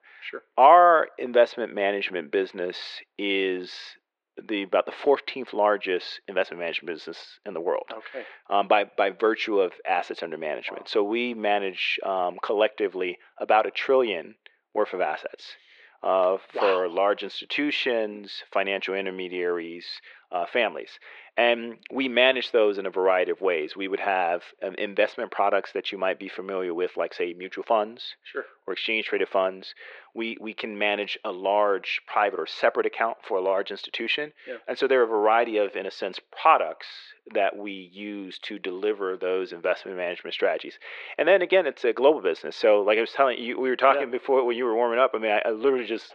sure our investment management business is the about the 14th largest investment management business in the world, okay. Um, by, by virtue of assets under management, wow. so we manage, um, collectively about a trillion worth of assets, uh, for yeah. large institutions, financial intermediaries, uh, families, and we manage those in a variety of ways. We would have um, investment products that you might be familiar with, like, say, mutual funds, sure. Or exchange traded funds we we can manage a large private or separate account for a large institution, yeah. and so there are a variety of in a sense products that we use to deliver those investment management strategies and then again it 's a global business, so like I was telling you we were talking yeah. before when you were warming up I mean I, I literally just